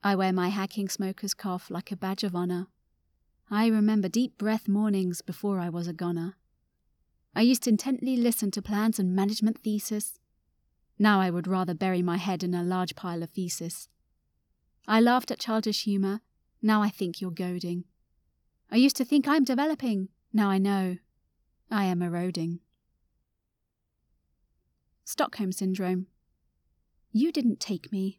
I wear my hacking smoker's cough like a badge of honor. I remember deep-breath mornings before I was a goner. I used to intently listen to plans and management thesis. Now I would rather bury my head in a large pile of thesis. I laughed at childish humour. Now I think you're goading. I used to think I'm developing. now I know. I am eroding. Stockholm syndrome You didn't take me.